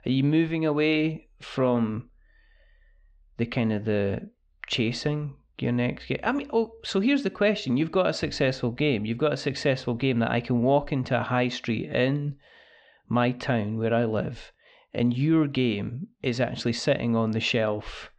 are you moving away from the kind of the chasing your next game i mean oh so here's the question you've got a successful game you've got a successful game that i can walk into a high street in my town where i live and your game is actually sitting on the shelf